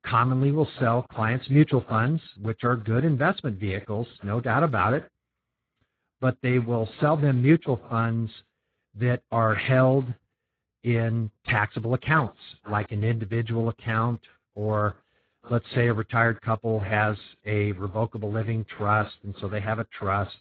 commonly will sell clients mutual funds, which are good investment vehicles, no doubt about it, but they will sell them mutual funds that are held in taxable accounts like an individual account or let's say a retired couple has a revocable living trust and so they have a trust